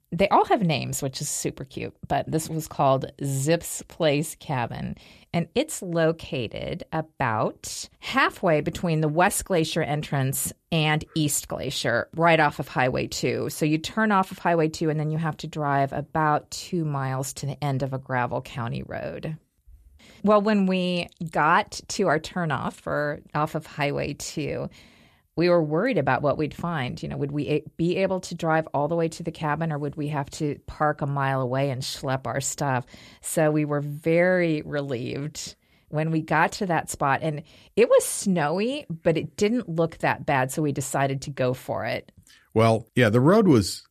they all have names which is super cute but this was called zip's place cabin and it's located about halfway between the west glacier entrance and east glacier right off of highway 2 so you turn off of highway 2 and then you have to drive about two miles to the end of a gravel county road well when we got to our turnoff or off of highway 2 we were worried about what we'd find. You know, would we be able to drive all the way to the cabin or would we have to park a mile away and schlep our stuff? So we were very relieved when we got to that spot. And it was snowy, but it didn't look that bad. So we decided to go for it. Well, yeah, the road was.